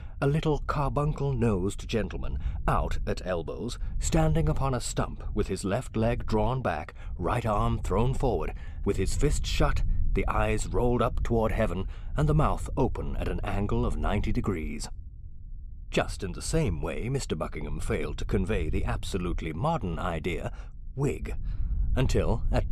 a little carbuncle-nosed gentleman out at elbows standing upon a stump with his left leg drawn back right arm thrown forward with his fist shut the eyes rolled up toward heaven and the mouth open at an angle of 90 degrees just in the same way mr buckingham failed to convey the absolutely modern idea wig until at